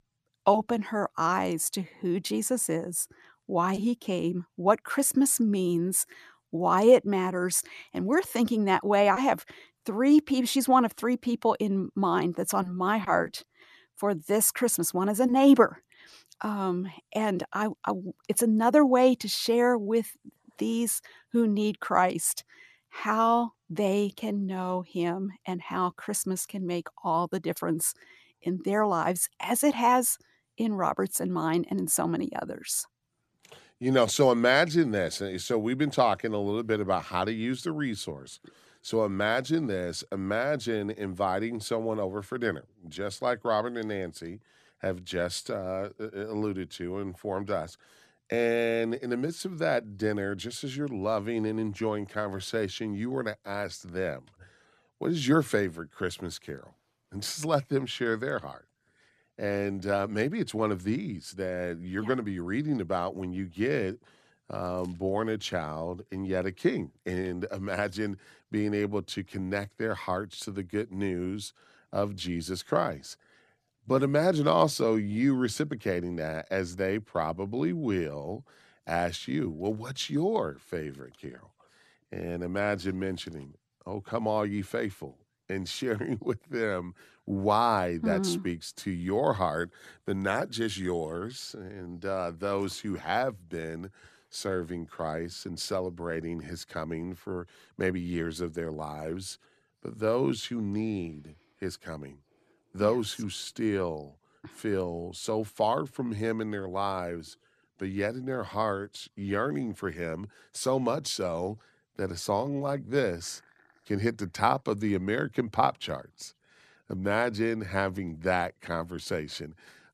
open her eyes to who Jesus is. Why he came, what Christmas means, why it matters. And we're thinking that way. I have three people, she's one of three people in mind that's on my heart for this Christmas. One is a neighbor. Um, and I, I, it's another way to share with these who need Christ how they can know him and how Christmas can make all the difference in their lives, as it has in Robert's and mine and in so many others. You know, so imagine this. So we've been talking a little bit about how to use the resource. So imagine this. Imagine inviting someone over for dinner, just like Robert and Nancy have just uh, alluded to and informed us. And in the midst of that dinner, just as you're loving and enjoying conversation, you were to ask them, what is your favorite Christmas carol? And just let them share their heart. And uh, maybe it's one of these that you're going to be reading about when you get um, born a child and yet a king. And imagine being able to connect their hearts to the good news of Jesus Christ. But imagine also you reciprocating that as they probably will ask you, Well, what's your favorite carol? And imagine mentioning, Oh, come all ye faithful and sharing with them. Why that mm-hmm. speaks to your heart, but not just yours and uh, those who have been serving Christ and celebrating his coming for maybe years of their lives, but those who need his coming, those yes. who still feel so far from him in their lives, but yet in their hearts, yearning for him so much so that a song like this can hit the top of the American pop charts imagine having that conversation